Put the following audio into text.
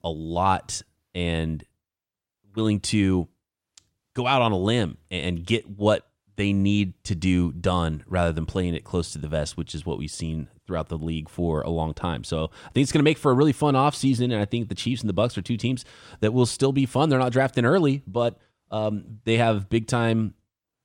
a lot and willing to go out on a limb and get what they need to do done rather than playing it close to the vest which is what we've seen throughout the league for a long time so i think it's going to make for a really fun offseason and i think the chiefs and the bucks are two teams that will still be fun they're not drafting early but um, they have big time